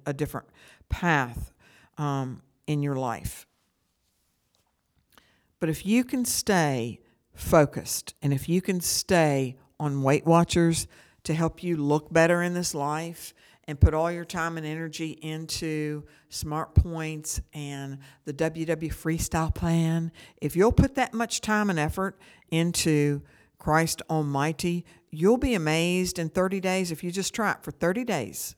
a different path um, in your life. But if you can stay focused and if you can stay on Weight Watchers to help you look better in this life and put all your time and energy into Smart Points and the WW Freestyle Plan, if you'll put that much time and effort into Christ Almighty, you'll be amazed in thirty days if you just try it for thirty days,